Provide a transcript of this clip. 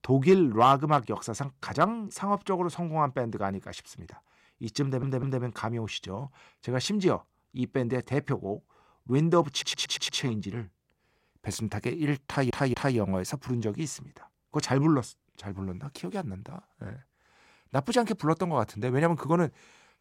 독일 락 음악 역사상 가장 상업적으로 성공한 밴드가 아닐까 싶습니다. 이쯤 되면 감이 오시죠? 제가 심지어 이 밴드의 대표곡, 윈드 오브 체인지를 베스민탁의 일타 영어에서 부른 적이 있습니다. 그거 잘 불렀, 잘 불렀나? 기억이 안 난다? 네. 나쁘지 않게 불렀던 것 같은데, 왜냐면 그거는